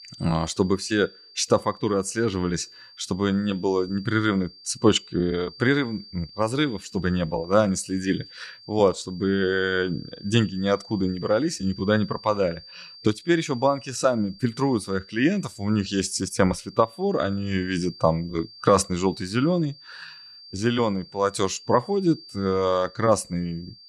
чтобы все счета фактуры отслеживались, чтобы не было непрерывной цепочки прерыв, разрывов, чтобы не было, да, они следили, вот, чтобы деньги ниоткуда не брались и никуда не пропадали, то теперь еще банки сами фильтруют своих клиентов, у них есть система светофор, они видят там красный, желтый, зеленый, зеленый платеж проходит, красный